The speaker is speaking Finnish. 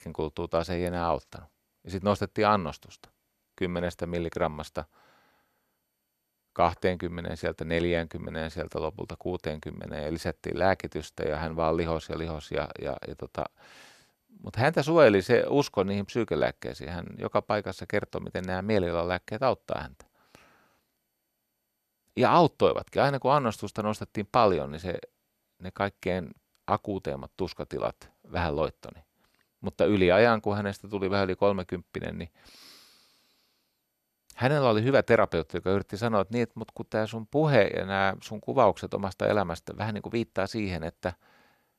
kuluttua taas ei enää auttanut. Ja sitten nostettiin annostusta 10 milligrammasta 20, sieltä 40, sieltä lopulta 60 ja lisättiin lääkitystä ja hän vaan lihos ja lihos. Ja, ja, ja, ja tota. Mutta häntä suojeli se usko niihin psyykelääkkeisiin. Hän joka paikassa kertoi, miten nämä mielillä lääkkeet auttaa häntä. Ja auttoivatkin. Aina kun annostusta nostettiin paljon, niin se ne kaikkein akuuteimmat tuskatilat vähän loittoni. Mutta yli ajan, kun hänestä tuli vähän yli kolmekymppinen, niin hänellä oli hyvä terapeutti, joka yritti sanoa, että, niin, että mut, kun tämä sun puhe ja nämä sun kuvaukset omasta elämästä vähän niin kuin viittaa siihen, että